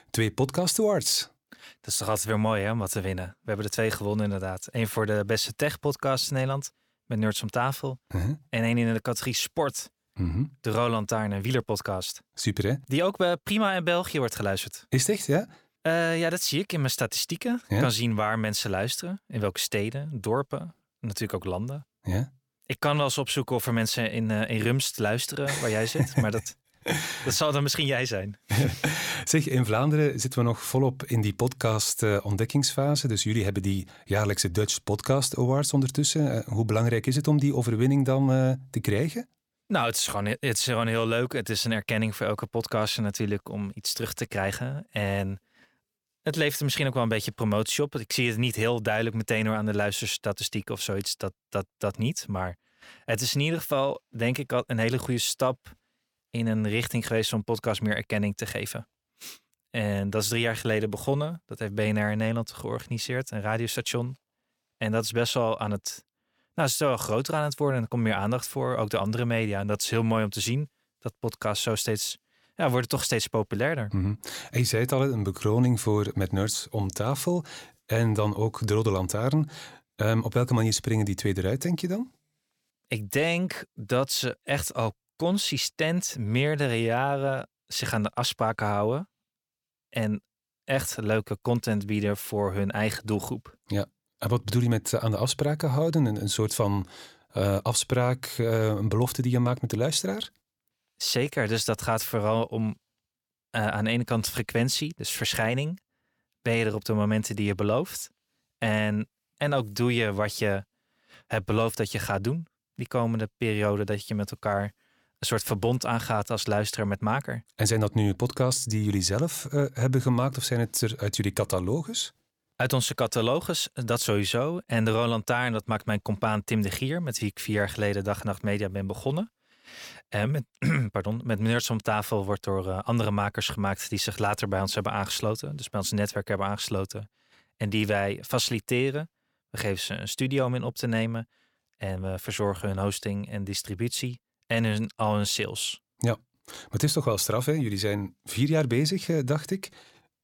twee podcast awards. Dat is toch altijd weer mooi hè, om wat te winnen? We hebben de twee gewonnen, inderdaad. Eén voor de beste tech-podcast in Nederland, met nerds om tafel. Uh-huh. En één in de categorie Sport. Mm-hmm. De Roland Taarne Wieler Podcast. Super, hè? Die ook bij prima in België wordt geluisterd. Is het echt, ja? Uh, ja, dat zie ik in mijn statistieken. Ja. Ik kan zien waar mensen luisteren. In welke steden, dorpen, en natuurlijk ook landen. Ja. Ik kan wel eens opzoeken of er mensen in, uh, in Rumst luisteren, waar jij zit. maar dat, dat zal dan misschien jij zijn. zeg, in Vlaanderen zitten we nog volop in die podcast-ontdekkingsfase. Uh, dus jullie hebben die jaarlijkse Dutch Podcast Awards ondertussen. Uh, hoe belangrijk is het om die overwinning dan uh, te krijgen? Nou, het is, gewoon, het is gewoon heel leuk. Het is een erkenning voor elke podcast, natuurlijk, om iets terug te krijgen. En het levert misschien ook wel een beetje promotie op. Ik zie het niet heel duidelijk meteen hoor aan de luisterstatistiek of zoiets. Dat, dat, dat niet. Maar het is in ieder geval, denk ik, al een hele goede stap in een richting geweest om podcast meer erkenning te geven. En dat is drie jaar geleden begonnen. Dat heeft BNR in Nederland georganiseerd, een radiostation. En dat is best wel aan het. Nou, ze zijn wel groter aan het worden en er komt meer aandacht voor, ook de andere media. En dat is heel mooi om te zien, dat podcasts zo steeds ja, worden toch steeds populairder. Mm-hmm. En je zei het al, een bekroning voor met nerds om tafel en dan ook de Rode Lantaarn. Um, op welke manier springen die twee eruit, denk je dan? Ik denk dat ze echt al consistent meerdere jaren zich aan de afspraken houden en echt leuke content bieden voor hun eigen doelgroep. Ja. En wat bedoel je met aan de afspraken houden? Een, een soort van uh, afspraak, uh, een belofte die je maakt met de luisteraar? Zeker, dus dat gaat vooral om uh, aan de ene kant frequentie, dus verschijning. Ben je er op de momenten die je belooft? En, en ook doe je wat je hebt beloofd dat je gaat doen die komende periode? Dat je met elkaar een soort verbond aangaat als luisteraar met maker? En zijn dat nu podcasts die jullie zelf uh, hebben gemaakt of zijn het er uit jullie catalogus? Uit onze catalogus, dat sowieso. En de Roland Taarn dat maakt mijn compaan Tim de Gier... met wie ik vier jaar geleden dag en nacht media ben begonnen. En met Meneerts om tafel wordt door andere makers gemaakt... die zich later bij ons hebben aangesloten. Dus bij ons netwerk hebben aangesloten. En die wij faciliteren. We geven ze een studio om in op te nemen. En we verzorgen hun hosting en distributie. En al hun sales. Ja, maar het is toch wel straf, hè? Jullie zijn vier jaar bezig, dacht ik...